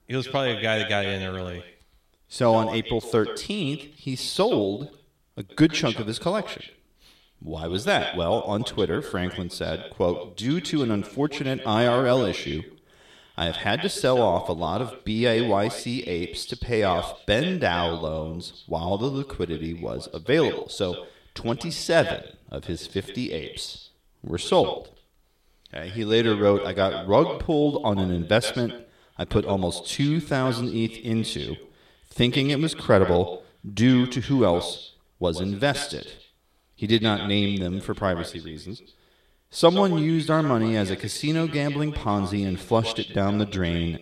he was probably a guy that got in early. So on April 13th, he sold a good chunk of his collection. Why was that? Well, on Twitter, Franklin said, quote, Due to an unfortunate IRL issue, I have had to sell off a lot of BAYC apes to pay off Ben Dow loans while the liquidity was available. So 27 of his 50 apes were sold. Okay. He later wrote, I got rug pulled on an investment I put almost 2,000 ETH into thinking it was credible due to who else was invested he did not name them for privacy reasons someone used our money as a casino gambling ponzi and flushed it down the drain